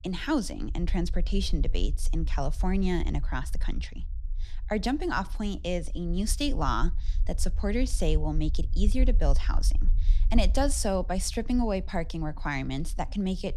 in housing and transportation debates in California and across the country. Our jumping off point is a new state law that supporters say will make it easier to build housing. And it does so by stripping away parking requirements that can make it